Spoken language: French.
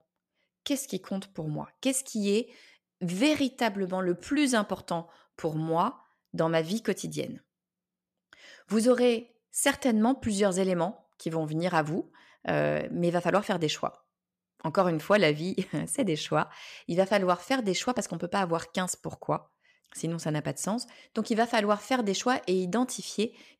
qu'est-ce qui compte pour moi Qu'est-ce qui est véritablement le plus important pour moi dans ma vie quotidienne Vous aurez certainement plusieurs éléments qui vont venir à vous, euh, mais il va falloir faire des choix. Encore une fois, la vie, c'est des choix. Il va falloir faire des choix parce qu'on ne peut pas avoir 15 pourquoi, sinon ça n'a pas de sens. Donc il va falloir faire des choix et identifier